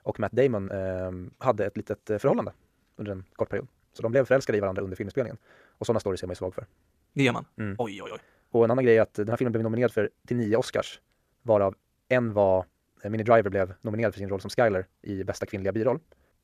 och Matt Damon eh, hade ett litet eh, förhållande under en kort period. Så de blev förälskade i varandra under filminspelningen. Och sådana stories är man ju svag för. Det ja, är man? Mm. Oj, oj, oj. Och en annan grej är att den här filmen blev nominerad för till nio Oscars. Varav en var... Eh, Minnie Driver blev nominerad för sin roll som Skyler i bästa kvinnliga biroll.